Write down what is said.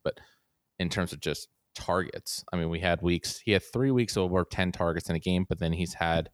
But in terms of just targets, I mean, we had weeks; he had three weeks of over ten targets in a game. But then he's had